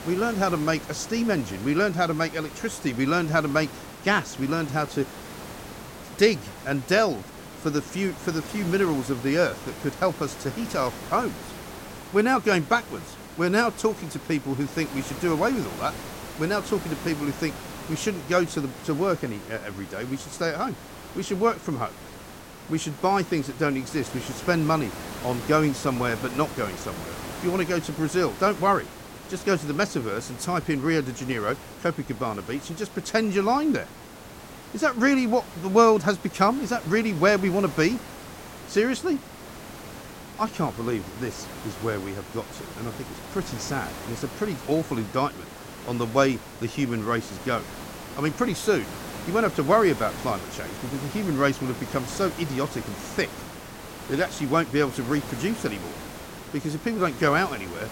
We learned how to make a steam engine. We learned how to make electricity. We learned how to make gas. We learned how to dig and delve for the few for the few minerals of the earth that could help us to heat our homes. We're now going backwards. We're now talking to people who think we should do away with all that. We're now talking to people who think we shouldn't go to, the, to work any, uh, every day. We should stay at home. We should work from home. We should buy things that don't exist. We should spend money on going somewhere but not going somewhere. If you want to go to Brazil, don't worry. Just go to the metaverse and type in Rio de Janeiro, Copacabana beach, and just pretend you're lying there. Is that really what the world has become? Is that really where we want to be? Seriously? i can't believe that this is where we have got to and i think it's pretty sad and it's a pretty awful indictment on the way the human race is going. i mean, pretty soon you won't have to worry about climate change because the human race will have become so idiotic and thick that it actually won't be able to reproduce anymore. because if people don't go out anywhere,